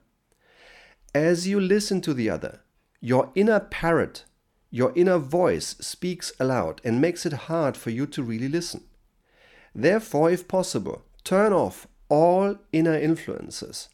As you listen to the other, your inner parrot. Your inner voice speaks aloud and makes it hard for you to really listen. Therefore, if possible, turn off all inner influences,